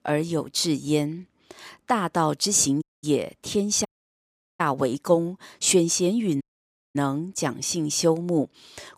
而有志焉。”大道之行也，天下为公。选贤与能，讲信修睦